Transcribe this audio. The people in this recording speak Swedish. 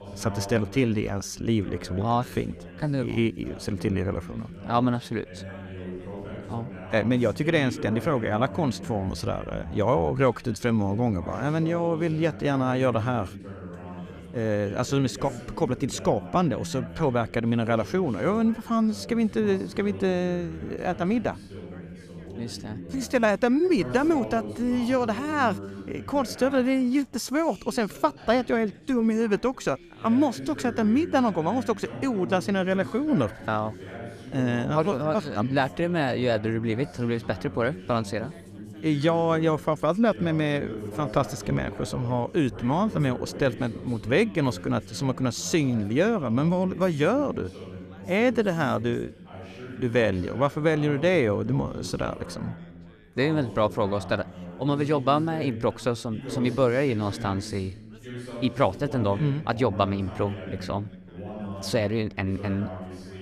så att det ställer till det i ens liv liksom. Ja, fint. kan det vara. I, i ställer till i relationer. Ja, men absolut. Ja. Men jag tycker det är en ständig fråga i alla konstformer sådär. Jag har råkat ut för det gånger och bara, Även, jag vill jättegärna göra det här, mm. alltså som är skap- kopplat till skapande och så påverkar det mina relationer. Ja men vad fan, ska vi inte, ska vi inte äta middag? Just vi ställa äta middag mot att göra det här konststödet, det är jättesvårt. Och sen fattar jag att jag är helt dum i huvudet också. Att man måste också äta middag någon gång, man måste också odla sina relationer. Ja. Uh, har du har, lärt dig med ju äldre du blivit? Har du blivit bättre på det? Balansera? Ja, jag har framförallt lärt mig med fantastiska människor som har utmanat mig och ställt mig mot väggen och så kunnat, som har kunnat synliggöra. Men vad, vad gör du? Mm. Är det det här du, du väljer? Varför väljer du det? Och du må, sådär liksom. Det är en väldigt bra fråga att ställa. Om man vill jobba med impro också, som, som vi börjar i någonstans i pratet ändå, mm. att jobba med impro, liksom, så är det ju en, en, en